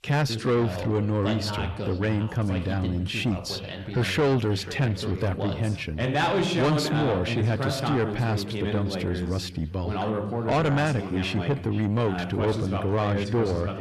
Cass drove through a nor'easter, the rain coming down in sheets, her shoulders tense with apprehension. Once more she had to steer past the dumpster's rusty bulk. Automatically she hit the remote to open the garage door